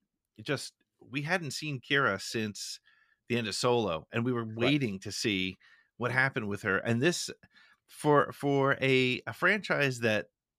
Just we hadn't seen Kira since the end of Solo, and we were waiting what? to see what happened with her. And this, for for a a franchise that